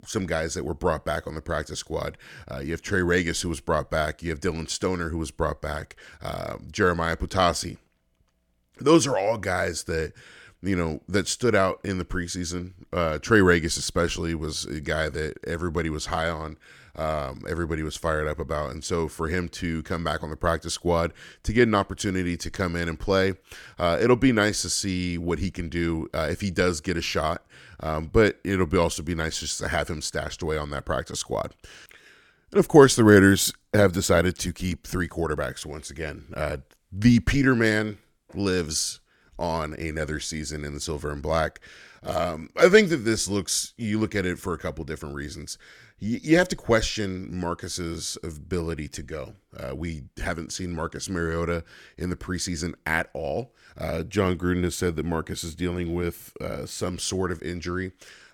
some guys that were brought back on the practice squad. Uh, you have Trey Regis who was brought back. You have Dylan Stoner who was brought back. Uh, Jeremiah Putasi. Those are all guys that you know that stood out in the preseason uh, trey regis especially was a guy that everybody was high on um, everybody was fired up about and so for him to come back on the practice squad to get an opportunity to come in and play uh, it'll be nice to see what he can do uh, if he does get a shot um, but it'll be also be nice just to have him stashed away on that practice squad and of course the raiders have decided to keep three quarterbacks once again uh, the peterman lives on another season in the silver and black. Um, I think that this looks, you look at it for a couple of different reasons. You, you have to question Marcus's ability to go. Uh, we haven't seen Marcus Mariota in the preseason at all. Uh, John Gruden has said that Marcus is dealing with uh, some sort of injury.